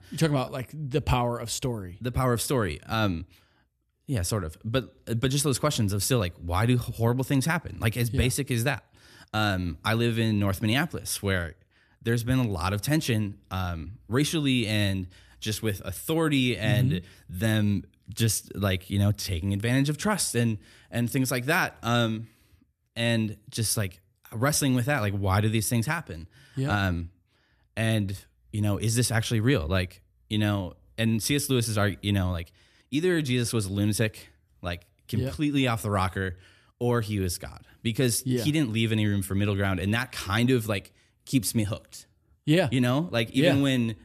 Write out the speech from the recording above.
talking about like the power of story the power of story um yeah sort of but but just those questions of still like why do horrible things happen like as basic yeah. as that um i live in north minneapolis where there's been a lot of tension um, racially and just with authority and mm-hmm. them just like you know taking advantage of trust and and things like that um, and just like wrestling with that like why do these things happen yeah. um, and you know is this actually real like you know and cs lewis is our you know like either jesus was a lunatic like completely yeah. off the rocker or he was god because yeah. he didn't leave any room for middle ground and that kind of like keeps me hooked yeah you know like even yeah. when